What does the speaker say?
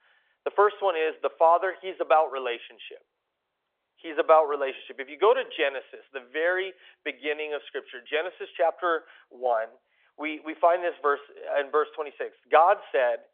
the first one is the Father, He's about relationship. He's about relationship. If you go to Genesis, the very beginning of Scripture, Genesis chapter 1, we, we find this verse in verse 26. God said,